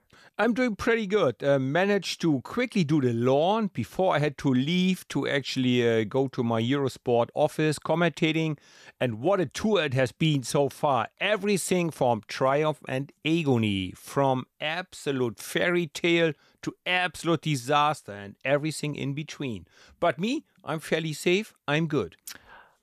I'm doing pretty good uh, managed to quickly do the lawn before I had to leave to actually uh, go to my Eurosport office commentating and what a tour it has been so far everything from triumph and agony from absolute fairy tale to absolute disaster and everything in between. But me, I'm fairly safe. I'm good.